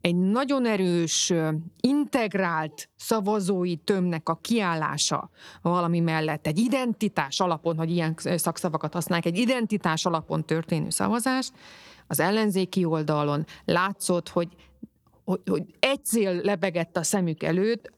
egy nagyon erős, integrált szavazói tömnek a kiállása valami mellett, egy identitás alapon, hogy ilyen szakszavakat használják, egy identitás alapon történő szavazás. az ellenzéki oldalon látszott, hogy, hogy, hogy egy cél lebegett a szemük előtt,